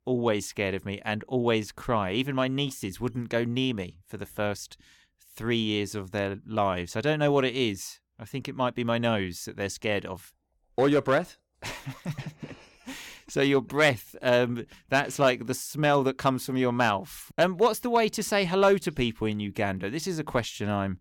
always scared of me and always cry even my nieces wouldn't go near me for the first 3 years of their lives i don't know what it is i think it might be my nose that they're scared of or your breath So your breath—that's um, like the smell that comes from your mouth. And um, what's the way to say hello to people in Uganda? This is a question I'm